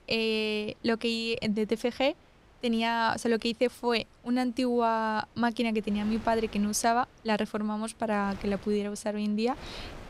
eh, lo, que, de TFG tenía, o sea, lo que hice fue una antigua máquina que tenía mi padre que no usaba, la reformamos para que la pudiera usar hoy en día.